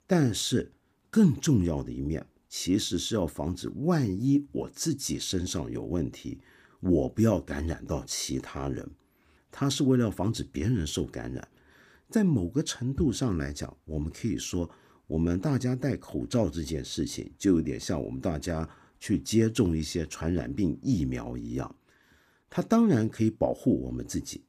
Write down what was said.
但是更重要的一面，其实是要防止万一我自己身上有问题。我不要感染到其他人，他是为了防止别人受感染。在某个程度上来讲，我们可以说，我们大家戴口罩这件事情就有点像我们大家去接种一些传染病疫苗一样。它当然可以保护我们自己，